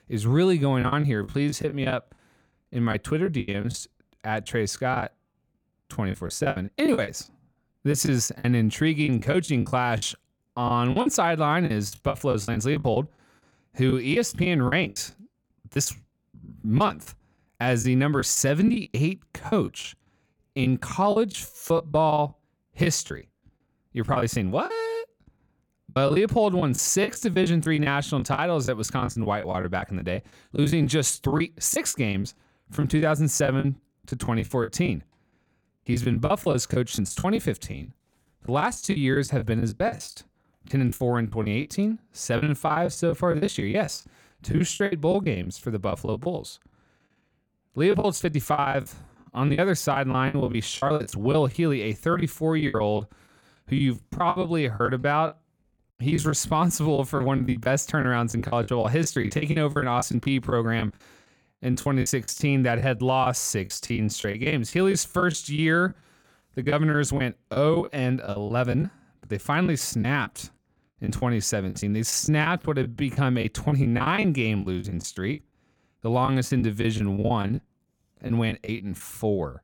is really going on here, please hit me up in my twitter dm's at trey scott 24-7. anyways. This is an intriguing coaching clash. On one sideline is Buffalo's Lance Leopold, who ESPN ranked this month as the number 78 coach in college football history. You're probably saying, What? But Leopold won six Division III national titles at Wisconsin Whitewater back in the day, losing just three, six games from 2007 to 2014. He's been Buffalo's coach since 2015. The last 2 years have been his best. 10 and 4 in 2018, 7 and 5 so far this year. Yes, two straight bowl games for the Buffalo Bulls. Leopolds 55 on the other sideline will be Charlotte's Will Healy, a 34-year-old who you've probably heard about. He's responsible for one of the best turnarounds in college football history, taking over an Austin P program in 2016 that had lost 16 straight games. Healy's first year, the Governors went 0 and 11, but they finally snapped in 2017. They snapped what had become a 29 game losing streak, the longest in Division 1, and went 8 and 4.